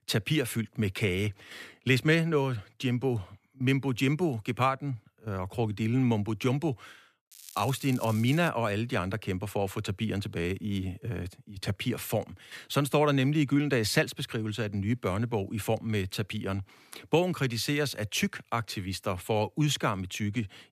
tapir fyldt med kage. Læs med, når jimbo, mimbo jimbo, geparden og krokodillen mumbo jumbo, Austin og Mina og alle de andre kæmper for at få tapiren tilbage i, øh, i, tapirform. Sådan står der nemlig i Gyldendags salgsbeskrivelse af den nye børnebog i form med tapiren. Bogen kritiseres af tyk aktivister for at udskamme tykke.